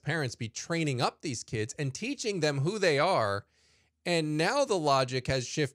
parents be training up these kids and teaching them who they are and now the logic has